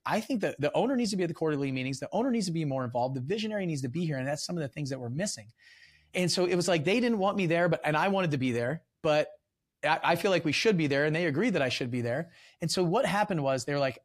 I think that the owner needs to be at the quarterly meetings. The owner needs to be more involved. The visionary needs to be here. And that's some of the things that we're missing. And so it was like they didn't want me there, but, and I wanted to be there, but I, I feel like we should be there. And they agreed that I should be there. And so what happened was they were like,